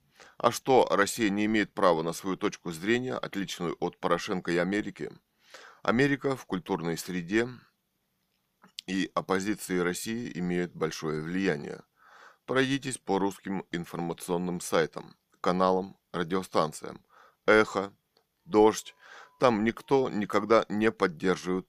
А что, Россия не имеет права на свою точку зрения, отличную от Порошенко и Америки? Америка в культурной среде и оппозиции России имеют большое влияние пройдитесь по русским информационным сайтам, каналам, радиостанциям. Эхо, Дождь. Там никто никогда не поддерживает